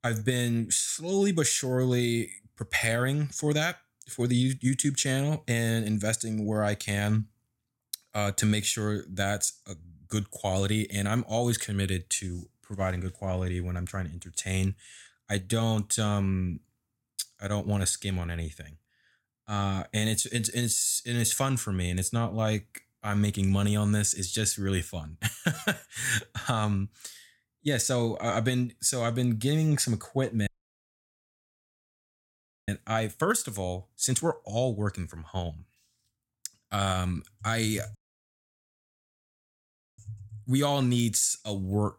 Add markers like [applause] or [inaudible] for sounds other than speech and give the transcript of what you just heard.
i've been slowly but surely preparing for that for the U- youtube channel and investing where i can uh, to make sure that's a good quality and i'm always committed to providing good quality when i'm trying to entertain i don't um, i don't want to skim on anything uh, and it's it's it's and it's fun for me and it's not like i'm making money on this it's just really fun [laughs] um, yeah so i've been so i've been getting some equipment i first of all since we're all working from home um, i we all need a